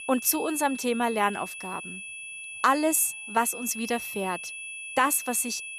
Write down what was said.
Und zu unserem Thema Lernaufgaben. Alles, was uns widerfährt, das, was ich